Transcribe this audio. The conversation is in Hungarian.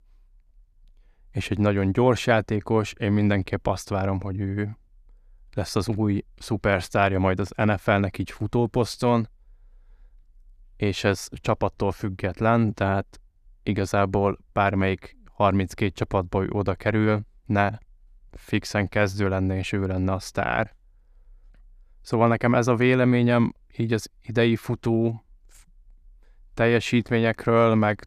és egy nagyon gyors játékos, én mindenképp azt várom, hogy ő lesz az új szupersztárja, majd az NFL-nek így futóposzton, és ez csapattól független, tehát igazából bármelyik 32 csapatból oda kerül, ne fixen kezdő lenne, és ő lenne a sztár. Szóval nekem ez a véleményem, így az idei futó teljesítményekről, meg